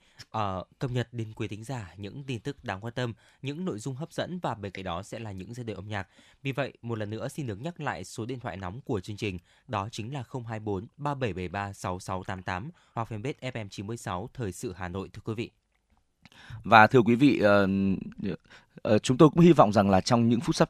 uh, cập nhật đến quý thính giả những tin tức đáng quan tâm, những nội dung hấp dẫn và bên cạnh đó sẽ là những giai đoạn âm nhạc. Vì vậy, một lần nữa xin được nhắc lại số điện thoại nóng của chương trình đó chính là 024 3773 hoặc fanpage FM96 Thời sự Hà Nội thưa quý vị và thưa quý vị chúng tôi cũng hy vọng rằng là trong những phút